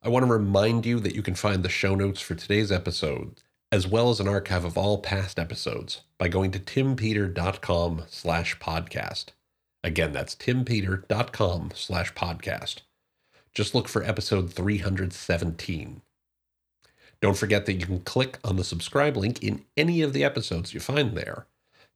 I want to remind you that you can find the show notes for today's episode, as well as an archive of all past episodes, by going to timpeter.com slash podcast. Again, that's timpeter.com slash podcast. Just look for episode 317. Don't forget that you can click on the subscribe link in any of the episodes you find there